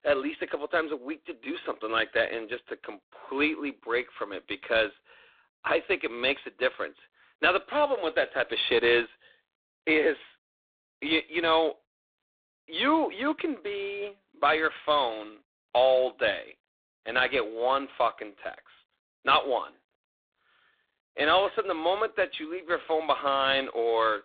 at least a couple times a week to do something like that and just to completely break from it because i think it makes a difference now the problem with that type of shit is is you, you know you you can be by your phone all day and i get one fucking text not one and all of a sudden the moment that you leave your phone behind or